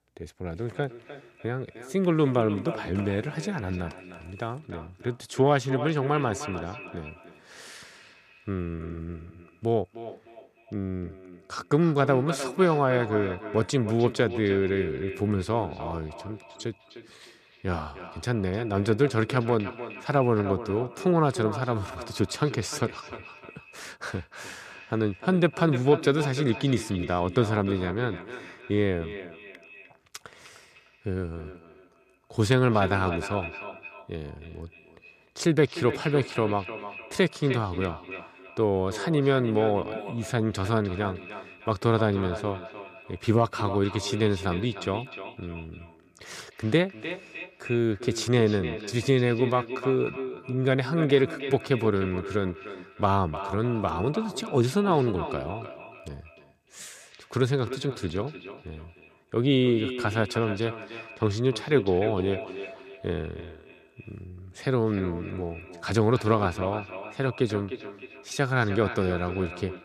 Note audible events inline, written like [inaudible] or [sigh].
데스포라도 그러니까 그냥 싱글룸 발음도 발매를 하지 않았나 봅니다. 네. 그래도 좋아하시는 분이 정말 많습니다. 네. 음, 뭐, 음, 가끔 가다 보면 서부영화의 그 멋진 무법자들을 보면서, 아 참, 진짜. 야, 괜찮네. 남자들 저렇게 한번 살아보는 것도, 풍우나처럼 살아보는 것도 좋지 않겠어라고. [laughs] 하는 현대판 무법자도 사실 있긴 있습니다. 어떤 사람들이냐면, 예, 그 고생을 마다 하고서, 예, 뭐, 700km, 800km 막트레킹도 하고요. 또, 산이면 뭐, 이산, 저산 그냥 막 돌아다니면서 비박하고 이렇게 지내는 사람도 있죠. 음. 근데, 그, 렇게 지내는, 지내고, 막, 그, 인간의 한계를 극복해보는 그런 마음, 그런 마음은 도대체 어디서 나오는 걸까요? 네. 그런 생각도 좀 들죠? 네. 여기 가사처럼, 이제, 정신을 차리고, 이제, 예, 음, 새로운, 뭐, 가정으로 돌아가서, 새롭게 좀 시작을 하는 게 어떠냐라고 이렇게